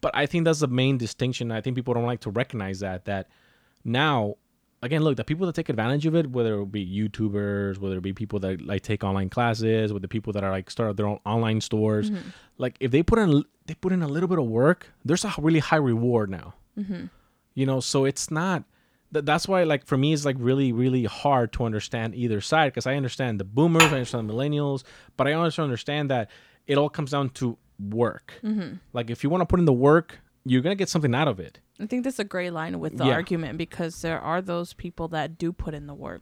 But I think that's the main distinction. I think people don't like to recognize that that now. Again, look, the people that take advantage of it, whether it be YouTubers, whether it be people that like take online classes with the people that are like start their own online stores. Mm-hmm. Like if they put in they put in a little bit of work, there's a really high reward now. Mm-hmm. You know, so it's not that, that's why like for me, it's like really, really hard to understand either side because I understand the boomers. I understand the millennials, but I also understand that it all comes down to work. Mm-hmm. Like if you want to put in the work. You're gonna get something out of it. I think that's a grey line with the yeah. argument because there are those people that do put in the